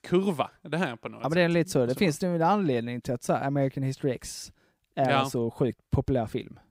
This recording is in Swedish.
kurva det här är på något Ja sätt. men det är lite så. Det, det finns så. en anledning till att American History X är ja. alltså en så sjukt populär film.